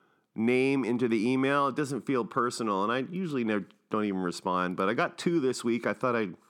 name into the email. It doesn't feel personal and I usually never, don't even respond, but I got two this week. I thought I'd